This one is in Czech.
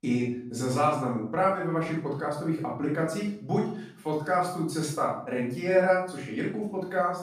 i ze záznamu právě ve vašich podcastových aplikacích, buď v podcastu Cesta rentiéra, což je Jirkův